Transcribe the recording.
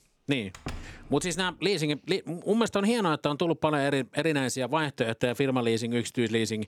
Niin. Mutta siis nämä leasingi, mun mielestä on hienoa, että on tullut paljon erinäisiä vaihtoehtoja, firma leasing, yksityisleasing,